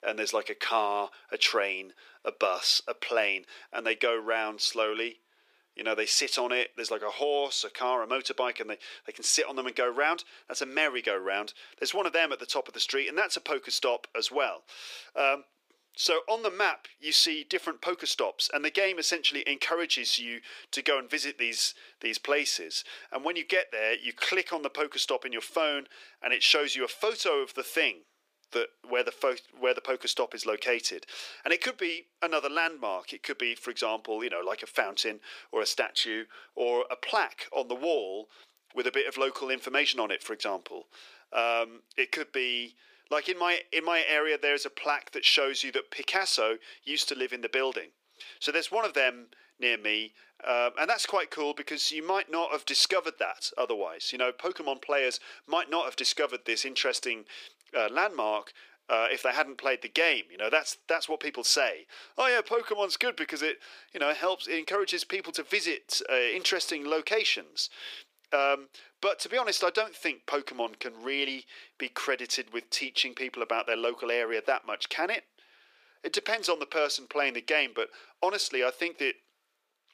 And there's like a car, a train, a bus, a plane, and they go round slowly. You know, they sit on it. There's like a horse, a car, a motorbike, and they, they can sit on them and go round. That's a merry go round. There's one of them at the top of the street, and that's a poker stop as well. Um so on the map you see different poker stops, and the game essentially encourages you to go and visit these these places. And when you get there, you click on the poker stop in your phone, and it shows you a photo of the thing that where the fo- where the poker stop is located. And it could be another landmark. It could be, for example, you know, like a fountain or a statue or a plaque on the wall with a bit of local information on it. For example, um, it could be. Like in my in my area, there is a plaque that shows you that Picasso used to live in the building. So there's one of them near me, uh, and that's quite cool because you might not have discovered that otherwise. You know, Pokemon players might not have discovered this interesting uh, landmark uh, if they hadn't played the game. You know, that's that's what people say. Oh yeah, Pokemon's good because it you know helps it encourages people to visit uh, interesting locations. Um, but to be honest, I don't think Pokemon can really be credited with teaching people about their local area that much, can it? It depends on the person playing the game. But honestly, I think that